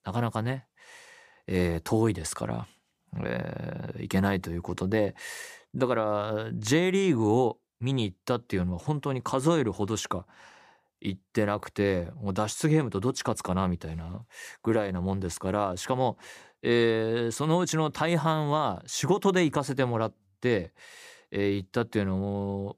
なかなかね、えー、遠いですから、えー、行けないということでだから J リーグを見に行ったっていうのは本当に数えるほどしか行ってなくてもう脱出ゲームとどっち勝つかなみたいなぐらいなもんですからしかも、えー、そのうちの大半は仕事で行かせてもらって、えー、行ったっていうのも。